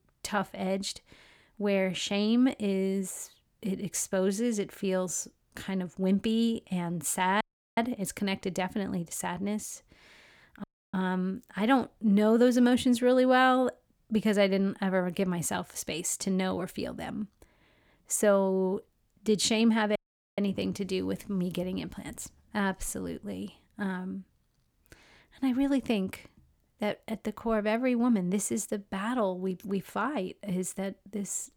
tough edged where shame is it exposes it feels Kind of wimpy and sad. It's connected definitely to sadness. Um, I don't know those emotions really well because I didn't ever give myself space to know or feel them. So, did shame have anything to do with me getting implants? Absolutely. Um, and I really think that at the core of every woman, this is the battle we, we fight is that this,